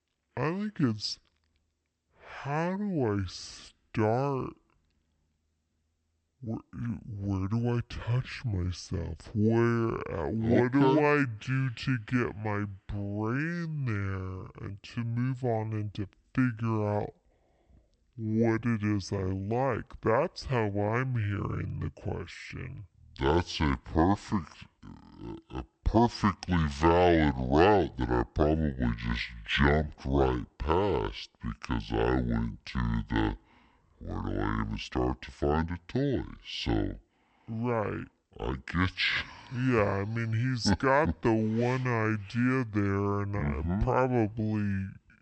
i think it's how do i start where, where do i touch myself Where okay. what do i do to get my brain there and to move on and to figure out what it is I like—that's how I'm hearing the question. That's a perfect, a perfectly valid route that I probably just jumped right past because I went to the where do I even start to find a toy? So right, I get you. Yeah, I mean he's got the one idea there, and mm-hmm. I probably